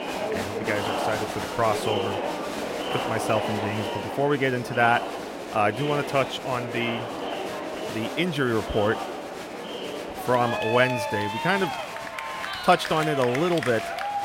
and hope you guys are excited for the crossover with myself and James. But before we get into that, uh, I do want to touch on the the injury report from Wednesday. We kind of touched on it a little bit